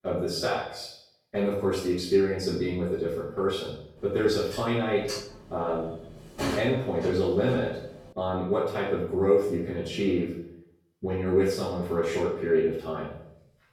of the sex and, of course, the experience of being with a different person. But there's a finite um, endpoint, there's a limit on what type of growth you can achieve when you're with someone for a short period of time.